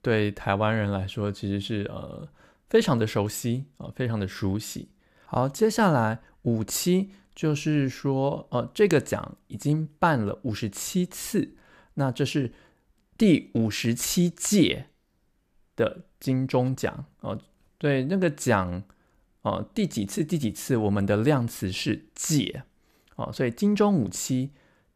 对台湾人来说其实是呃非常的熟悉啊，非常的熟悉。好，接下来五期就是说，呃，这个奖已经办了五十七次，那这是第五十七届的金钟奖哦，对、呃，所以那个奖，呃，第几次？第几次？我们的量词是借，哦、呃，所以金钟五期